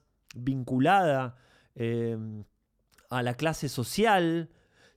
vinculada eh, a la clase social,